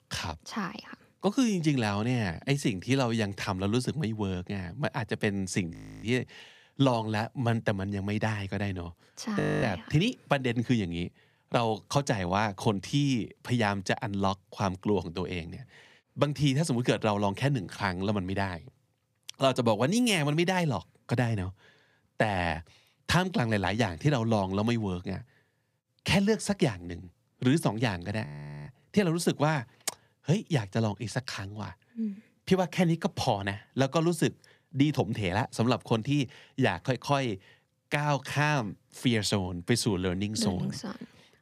ครับใช่ค่ะก็คือจริงๆแล้วเนี่ยไอ้สิ่งที่เรายังทำแล้วรู้สึกไม่ work เนี่ยมันอาจจะเป็นสิ่งที่ลองแล้วมันแต่มันยังไม่ได้ก็ได้เนาะแตะ่ทีนี้ประเด็นคืออย่างนี้เราเข้าใจว่าคนที่พยายามจะ unlock ความกลัวของตัวเองเนี่ยบางทีถ้าสมมุติเกิดเราลองแค่หนึ่งครั้งแล้วมันไม่ได้เราจะบอกว่านี่แงมันไม่ได้หรอกก็ได้เนาะแต่ท่ามกลางหลายๆอย่างที่เราลองแล้วไม่เวิร์กเนะี่ยแค่เลือกสักอย่างหนึ่งหรือสองอย่างก็ไดนะ้ที่เรารู้สึกว่าเฮ้ยอยากจะลองอีกสักครั้งว่ะพี่ว่าแค่นี้ก็พอนะแล้วก็รู้สึกดีถมเถะละสำหรับคนที่อยากค่อยๆก้าวข้าม Fear zone ไปสู่ Learning zone, Learning zone.